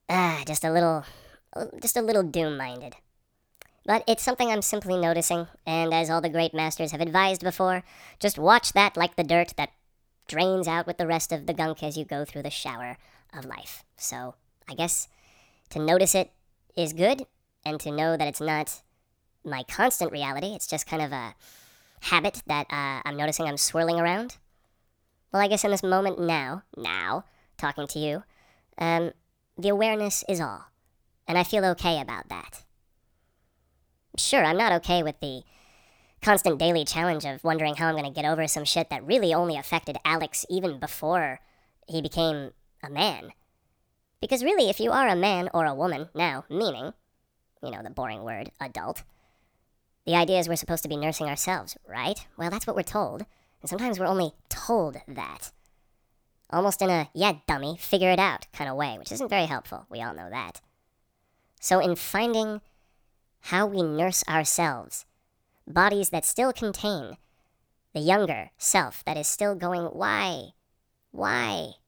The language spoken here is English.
Uh, just a little. just a little doom minded. But it's something I'm simply noticing. And as all the great masters have advised before, just watch that like the dirt that. Drains out with the rest of the gunk as you go through the shower of life. So, I guess to notice it is good and to know that it's not my constant reality, it's just kind of a habit that uh, I'm noticing I'm swirling around. Well, I guess in this moment now, now, talking to you, um, the awareness is all, and I feel okay about that. Sure, I'm not okay with the constant daily challenge of wondering how I'm gonna get over some shit that really only affected Alex even before he became a man. Because really, if you are a man or a woman now, meaning, you know, the boring word, adult, the idea is we're supposed to be nursing ourselves, right? Well, that's what we're told. And sometimes we're only told that. Almost in a, yeah, dummy, figure it out kind of way, which isn't very helpful. We all know that. So, in finding how we nurse ourselves, bodies that still contain the younger, Self that is still going, why? Why?